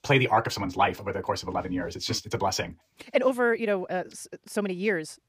play the arc of someone's life over the course of eleven years. It's just mm-hmm. it's a blessing. And over you know uh, so many years,